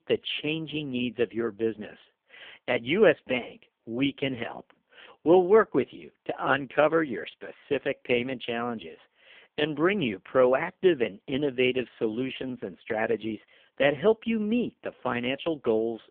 the changing needs of your business. At US Bank, we can help. We'll work with you to uncover your specific payment challenges and bring you proactive and innovative solutions and strategies that help you meet the financial goals